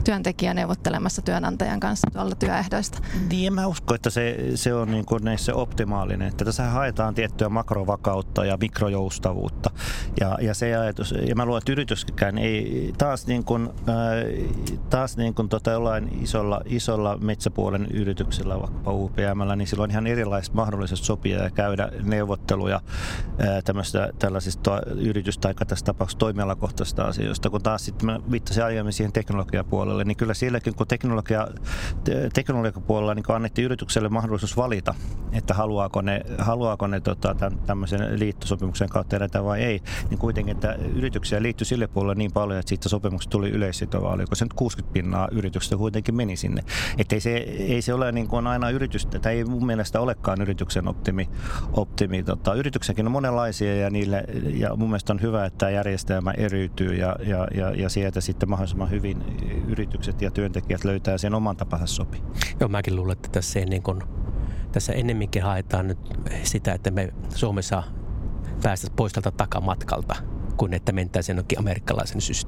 työntekijä neuvottelemassa työnantajan kanssa tuolla työehdoista? Niin, mä uskon, että se, se on niin kuin se optimaalinen, että tässä haetaan tiettyä makrovakautta ja mikrojoustavuutta. Ja, ja se ajatus, ja mä luulen, että yrityskään ei taas niin kuin, taas niin kuin tota isolla, isolla metsäpuolen yrityksellä, vaikkapa UPMllä, niin silloin on ihan erilaiset mahdolliset sopia ja käydä neuvotteluja tämmöistä tällaisista yritystä tai tässä tapauksessa toimialakohtaisista asioista, kun taas sitten mä viittasin aiemmin siihen teknologiapuolelle, niin kyllä sielläkin, kun teknologia, teknologiapuolella niin kun annettiin yritykselle mahdollisuus valita, että haluaako ne, haluaako ne tota, tämän, tämmöisen liittosopimuksen kautta edetä vai ei, niin kuitenkin että yrityksiä liittyi sille puolelle niin paljon, että siitä sopimuksesta tuli yleissitova, oliko se nyt 60 pinnaa yritystä kuitenkin meni sinne. Että se, ei se, ei ole niin kuin aina yritystä, tai ei mun mielestä olekaan yrityksen optimi. optimi tota. yrityksenkin on monenlaisia ja niille, ja mun mielestä on hyvä, että tämä järjestelmä eriytyy ja, ja, ja, ja, sieltä sitten mahdollisimman hyvin yritykset ja työntekijät löytää sen oman tapansa sopi. Joo, mäkin luulen, että tässä ei niin kuin – tässä ennemminkin haetaan nyt sitä, että me Suomessa päästäisiin pois takamatkalta, kuin että mentäisiin jonkin amerikkalaisen